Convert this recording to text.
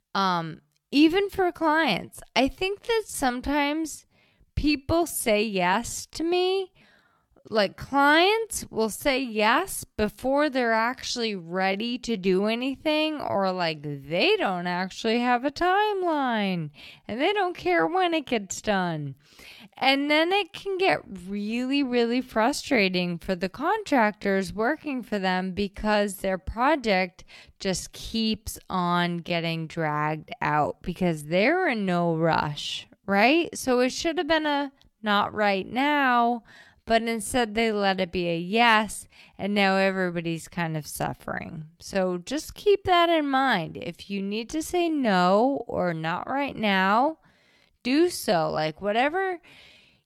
Um, even for clients. I think that sometimes people say yes to me like clients will say yes before they're actually ready to do anything, or like they don't actually have a timeline and they don't care when it gets done. And then it can get really, really frustrating for the contractors working for them because their project just keeps on getting dragged out because they're in no rush, right? So it should have been a not right now, but instead they let it be a yes, and now everybody's kind of suffering. So just keep that in mind. If you need to say no or not right now, do so. Like, whatever.